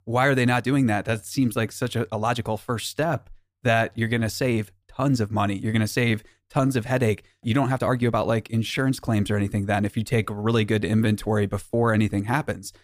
Why are they not doing that? That seems like such a logical first step that you're going to save. Tons of money. You're going to save tons of headache. You don't have to argue about like insurance claims or anything like then if you take a really good inventory before anything happens.